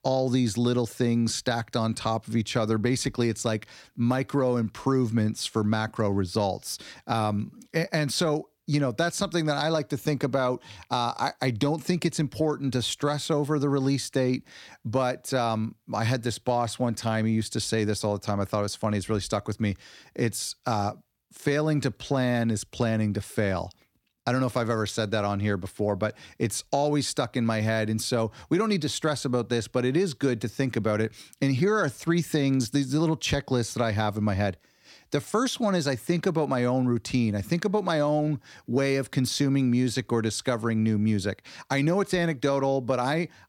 all these little things stacked on top of each other. Basically, it's like micro improvements for macro results. Um, and so, you know, that's something that I like to think about. Uh, I, I don't think it's important to stress over the release date, but um, I had this boss one time. He used to say this all the time. I thought it was funny. It's really stuck with me. It's, uh, Failing to plan is planning to fail. I don't know if I've ever said that on here before, but it's always stuck in my head. And so we don't need to stress about this, but it is good to think about it. And here are three things these little checklists that I have in my head. The first one is I think about my own routine. I think about my own way of consuming music or discovering new music. I know it's anecdotal, but i